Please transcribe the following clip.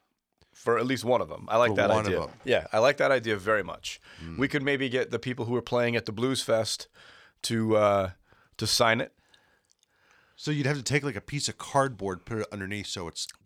for at least one of them. I like for that one idea. Of them. Yeah, I like that idea very much. Mm. We could maybe get the people who are playing at the Blues Fest to uh, to sign it. So you'd have to take like a piece of cardboard put it underneath so it's